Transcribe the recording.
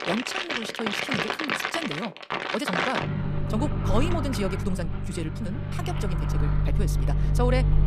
연착륙을 시키는 게큰 숙제인데요. 어제 정부가 전국 거의 모든 지역의 부동산 규제를 푸는 파격적인 대책을 발표했습니다. 서울의